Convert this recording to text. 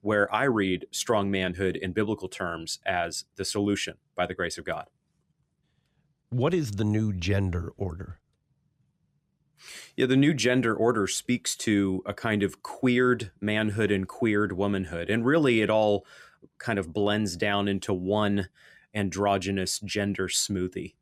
where i read strong manhood in biblical terms as the solution by the grace of god what is the new gender order yeah the new gender order speaks to a kind of queered manhood and queered womanhood and really it all kind of blends down into one Androgynous gender smoothie.